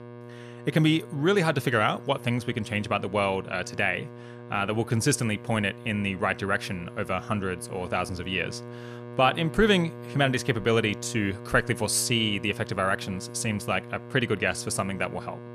It can be really hard to figure out what things we can change about the world uh, today uh, that will consistently point it in the right direction over hundreds or thousands of years. But improving humanity's capability to correctly foresee the effect of our actions seems like a pretty good guess for something that will help.